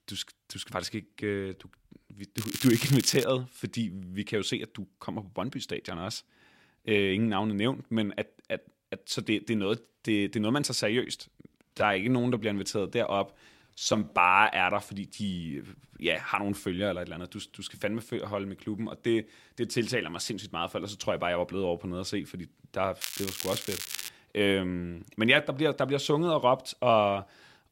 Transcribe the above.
du, skal, du skal faktisk ikke... Du, du, du, er ikke inviteret, fordi vi kan jo se, at du kommer på Bondby Stadion også. Øh, ingen navne nævnt, men at, at, at, så det, det, er noget, det, det er noget, man tager seriøst. Der er ikke nogen, der bliver inviteret derop, som bare er der, fordi de ja, har nogle følger eller et eller andet. Du, du, skal fandme følge holde med klubben, og det, det tiltaler mig sindssygt meget, for ellers så tror jeg bare, at jeg var blevet over på noget at se, fordi der, det var sgu også fedt. Øh, men ja, der bliver, der bliver sunget og råbt, og